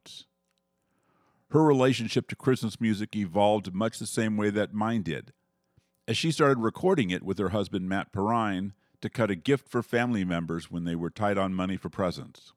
Her relationship to Christmas music evolved much the same way that mine did, as she started recording it with her husband Matt Perrine to cut a gift for family members when they were tied on money for presents.